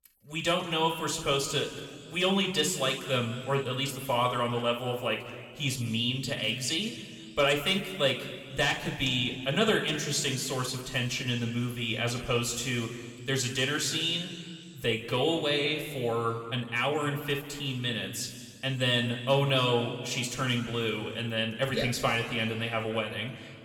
we don't know if we're supposed to, we only dislike them, or at least the father, on the level of like, he's mean to Eggsy. But I think like that could be another interesting source of tension in the movie, as opposed to there's a dinner scene, they go away for an hour and 15 minutes, and then, oh no, she's turning blue, and then everything's yeah. fine at the end and they have a wedding.